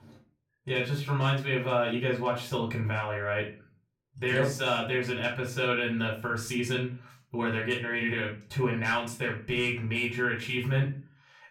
yeah, it just reminds me of uh, you guys watch Silicon Valley, right? There's nope. uh, there's an episode in the first season where they're getting ready to to announce their big major achievement.